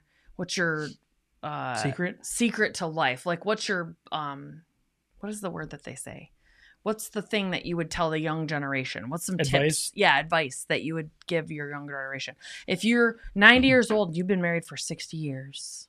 what's your, uh, secret secret to life? Like what's your, um, what is the word that they say? What's the thing that you would tell the young generation? What's some advice? tips? Yeah. Advice that you would give your younger generation. If you're 90 mm-hmm. years old, you've been married for 60 years.